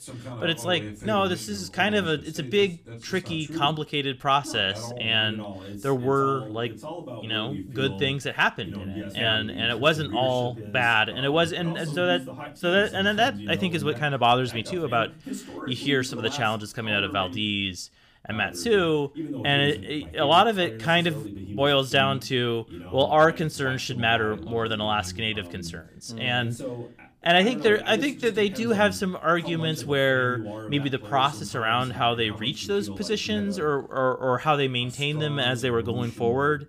but it's like, no, this, this is kind of a it's a big tricky complicated process and there were like, you know, good things that happened in it yeah. and, and it wasn't all bad and it was and, and so that so that and then that I think is what kind of bothers me too about you hear some of the challenges coming out of Valdez and Matsu and it, it, a lot of it kind of boils down to, well, our concerns should matter more than Alaska Native concerns, mm. and and I think there I think that they do have some arguments where maybe the process around how they reach those positions or, or or how they maintain them as they were going forward,